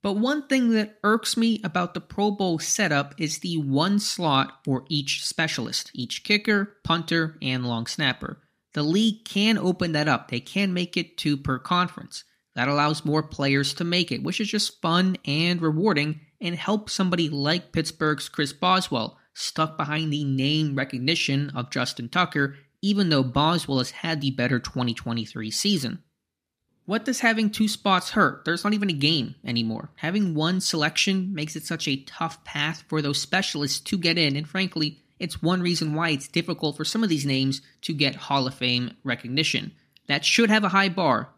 But one thing that irks me about the Pro Bowl setup is the one slot for each specialist, each kicker, punter, and long snapper. The league can open that up, they can make it two per conference. That allows more players to make it, which is just fun and rewarding and helps somebody like Pittsburgh's Chris Boswell, stuck behind the name recognition of Justin Tucker, even though Boswell has had the better 2023 season. What does having two spots hurt? There's not even a game anymore. Having one selection makes it such a tough path for those specialists to get in, and frankly, it's one reason why it's difficult for some of these names to get Hall of Fame recognition. That should have a high bar,